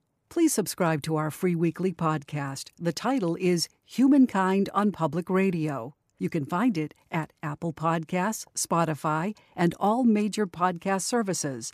Please subscribe to our free weekly podcast. The title is Humankind on Public Radio. You can find it at Apple Podcasts, Spotify, and all major podcast services,